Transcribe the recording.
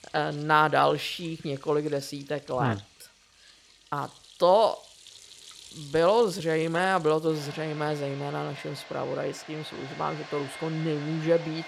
na dalších několik desítek let. Hmm. A to. Bylo zřejmé, a bylo to zřejmé zejména našim zpravodajským službám, že to Rusko nemůže být